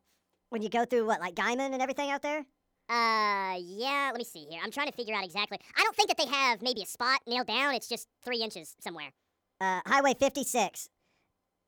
When you go through what, like Gaiman and everything out there? Uh, yeah, let me see here. I'm trying to figure out exactly I don't think that they have maybe a spot nailed down. It's just three inches somewhere. Uh Highway fifty six.